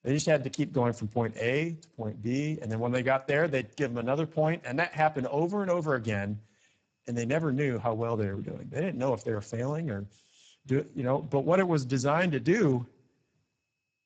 They just had to keep going from point A to point B. And then when they got there, they'd give them another point. And that happened over and over again. And they never knew how well they were doing. They didn't know if they were failing or do you know, but what it was designed to do